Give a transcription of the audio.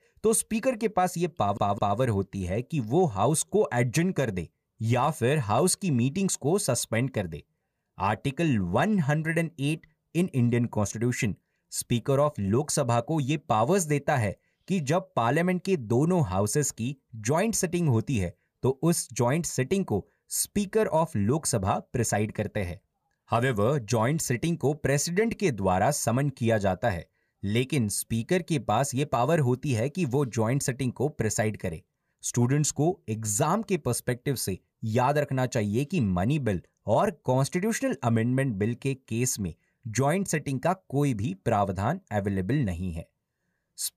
तो स्पीकर के पास ये पावर होती है कि वो हाउस को एडजन कर दे या फिर हाउस की मीटिंग्स को सस्पेंड कर दे article 108 in Indian constitution speaker of Lok Sabha को ये पावर्स देता है कि जब पार्लियामेंट के दोनों हाउसेस की ज्वाइंट सिटिंग होती है तो उस ज्वाइंट सेटिंग को स्पीकर ऑफ लोकसभा प्रिसाइड करते हैं हवे वह ज्वाइंट को प्रेसिडेंट के द्वारा समन किया जाता है लेकिन स्पीकर के पास यह पावर होती है कि वो ज्वाइंट सेटिंग को प्रिसाइड करे स्टूडेंट्स को एग्जाम के परस्पेक्टिव से याद रखना चाहिए कि मनी बिल और कॉन्स्टिट्यूशनल अमेंडमेंट बिल के केस में ज्वाइंट सेटिंग का कोई भी प्रावधान अवेलेबल नहीं है